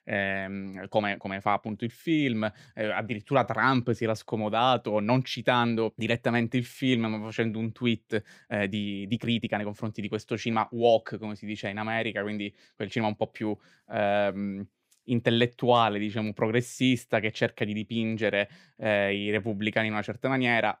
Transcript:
ehm, come, come fa appunto il film, eh, addirittura Trump si era scomodato non citando direttamente il film ma facendo un tweet eh, di, di critica nei confronti di questo cinema woke come si dice in America, quindi quel cinema un po' più ehm, intellettuale, diciamo progressista che cerca di dipingere eh, i repubblicani in una certa maniera.